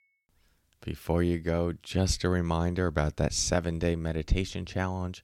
Before you go, just a reminder about that seven day meditation challenge.